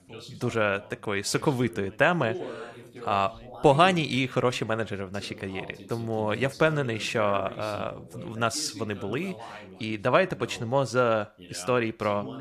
дуже такої соковитої теми. Погані і хороші менеджери в нашій кар'єрі. Тому я впевнений, що е, в, в нас вони були. І давайте почнемо з історії про